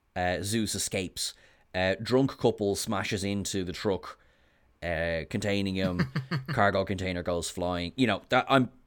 Zeus escapes. Uh, drunk couple smashes into the truck. Uh, Containing him cargo container goes flying. You know that I'm.